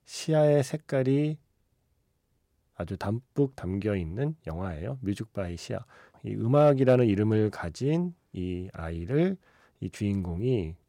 시아의 색깔이 아주 담뿍 담겨있는 영화예요. 뮤직 바이 시아. 음악이라는 이름을 가진 이 아이를 이 주인공이